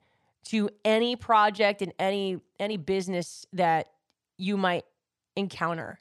to any project and any any business that you might encounter